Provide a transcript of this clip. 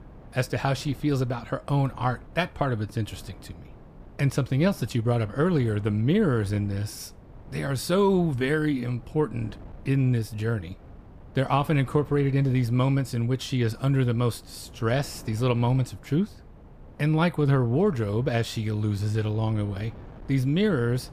as to how she feels about her own art, that part of it's interesting to me. And something else that you brought up earlier, the mirrors in this, they are so very important in this journey. They're often incorporated into these moments in which she is under the most stress, these little moments of truth. And like with her wardrobe, as she loses it along the way, these mirrors